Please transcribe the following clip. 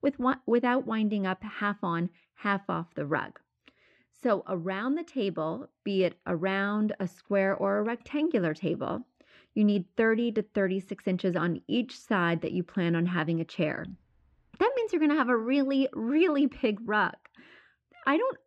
with, without winding up half on, half off the rug. So around the table, be it around a square or a rectangular table, you need 30 to 36 inches on each side that you plan on having a chair. That means you're going to have a really, really big rug. I don't